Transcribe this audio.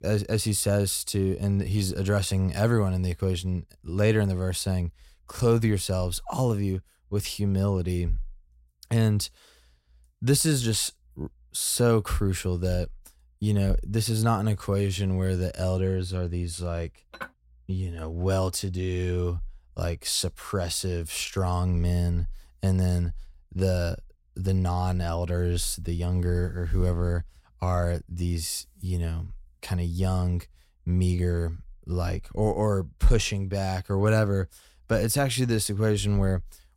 as, as he says to and he's addressing everyone in the equation later in the verse saying clothe yourselves all of you with humility and this is just r- so crucial that you know this is not an equation where the elders are these like you know well to do like suppressive strong men and then the the non elders the younger or whoever are these you know kind of young meager like or or pushing back or whatever but it's actually this equation where